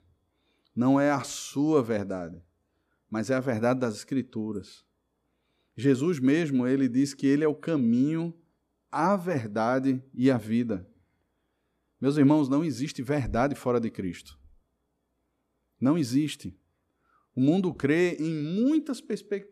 não é a sua verdade, mas é a verdade das escrituras. Jesus mesmo, ele diz que ele é o caminho, a verdade e a vida. Meus irmãos, não existe verdade fora de Cristo. Não existe o mundo crê em muitas